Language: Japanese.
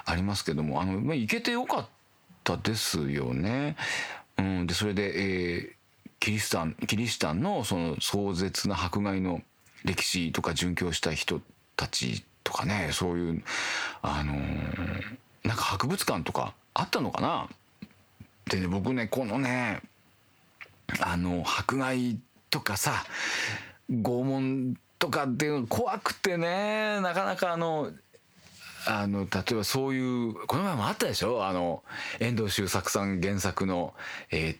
ありますけども、あの、まあ、行けてよかったですよね。うん。で、それで、えー、キリシタン、キリシタンの、その壮絶な迫害の歴史とか、殉教した人たちとかね、そういう、あのー、なんか博物館とかあったのかなでね、僕ね、このね、あの、迫害とかさ、拷問、とかっていうの怖くてね、なかなかあの、あの、例えばそういう、この前もあったでしょあの、遠藤周作さん原作の、えっ、ー